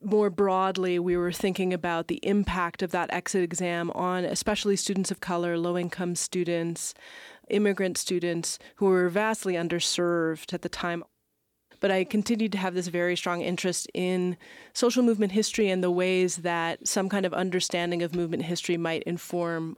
more broadly we were thinking about the impact of that exit exam on especially students of color low-income students immigrant students who were vastly underserved at the time but i continued to have this very strong interest in social movement history and the ways that some kind of understanding of movement history might inform